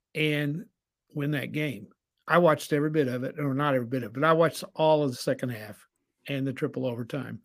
and win that game i watched every bit of it or not every bit of it but i watched all of the second half and the triple overtime